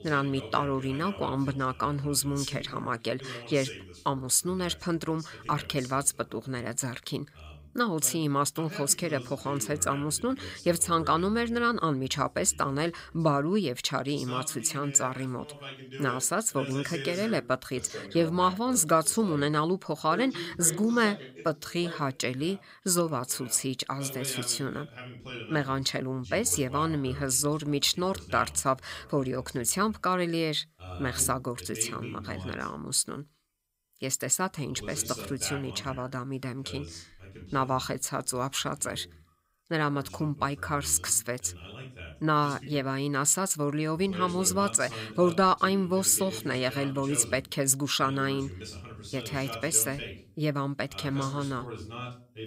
նրան մի տարօրինակ ու անբնական հուզմունք էր հաղակել երբ ամուսնուն էր փնտրում արկելված պատուղները ձարքին Նոր թիմաստուն խոսքերը փոխանցեց ամուսնուն եւ ցանկանում էր նրան անմիջապես տանել բարու եւ ճարի իմացության ծառի մոտ։ Նա ասաց, որ ինքը կերել է պտղից եւ մահվան զգացում ունենալու փոխարեն զգում է պտղի հաճելի զովացուցիչ ազդեցությունը։ Մեղանչելունպես եւ ան մի հզոր միchnort դարձավ, որի օկնությամբ կարելի էր մեղսագործության մղել նրա ամուսնուն։ Ես տեսա, թե ինչպես տխրությունի ճავադամի դեմքին նավախեցած ու 압շած էր նրա մտքում պայքար սկսվեց նա իեվային ասաց որ լիովին համոզված է որ դա այն ոսոխն ոս է եղել որից պետք է զգուշանային եթե այդպես է եւ անպետք է մահանա